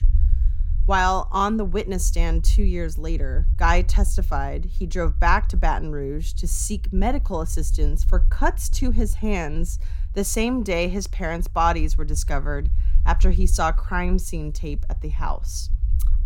While on the witness stand two years later, Guy testified he drove back to Baton Rouge to seek medical assistance for cuts to his hands the same day his parents' bodies were discovered after he saw crime scene tape at the house.